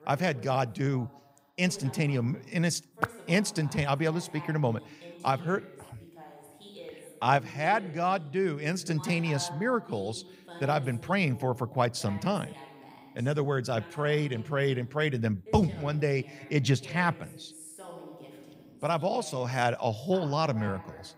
I've had God do instantaneous, instantaneous, I'll be able to speak here in a moment. I've heard, I've had God do instantaneous miracles that I've been praying for for quite some time. In other words, I've prayed and prayed and prayed, and then boom, one day it just happens. But I've also had a whole lot of miracles